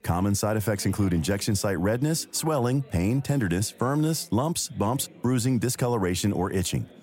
Common side effects include injection site redness, swelling, pain, tenderness, firmness, lumps, bumps, bruising, discoloration or itching.